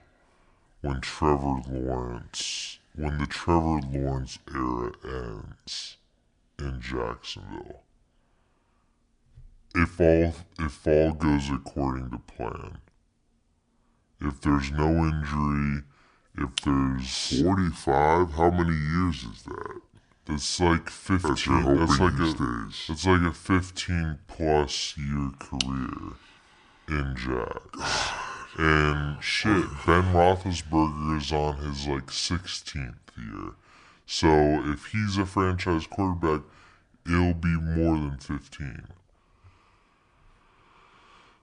when Trevor Lawrence when the Trevor Lawrence era ends in Jacksonville. If all if all goes according to plan. If there's no injury, if there's 45, how many years is that? That's like 15. That's, that's like it's like a 15 plus year career. In Jack God. and shit, Ben Roethlisberger is on his like sixteenth year. So if he's a franchise quarterback, it'll be more than fifteen.